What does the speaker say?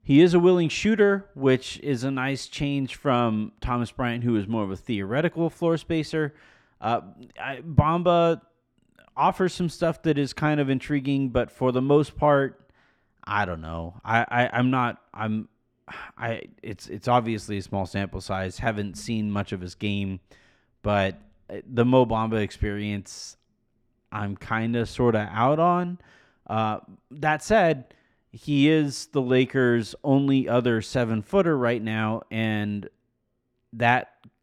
He is a willing shooter, which is a nice change from Thomas Bryant, who is more of a theoretical floor spacer. Uh, Bomba offers some stuff that is kind of intriguing, but for the most part, I don't know. I, I I'm not. I'm. I. It's it's obviously a small sample size. Haven't seen much of his game, but the Mo Bomba experience, I'm kind of sort of out on. Uh, that said he is the lakers only other 7-footer right now and that